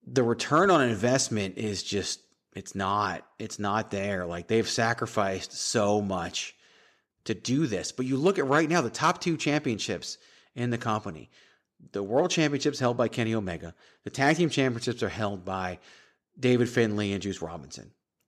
the return on investment is just. It's not, it's not there. Like they've sacrificed so much to do this, but you look at right now the top two championships in the company, the world championships held by Kenny Omega. The tag team championships are held by David Finley and Juice Robinson,